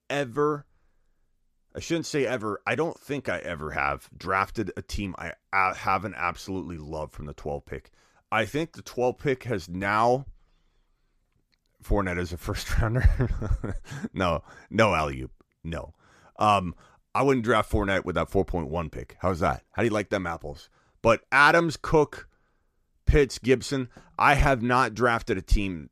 ever. I shouldn't say ever. I don't think I ever have drafted a team I haven't absolutely loved from the 12 pick. I think the 12 pick has now. Fournette is a first rounder. no, no, Aliyub. No. Um I wouldn't draft Fournette with that 4.1 pick. How's that? How do you like them apples? But Adams, Cook, Pitts, Gibson, I have not drafted a team.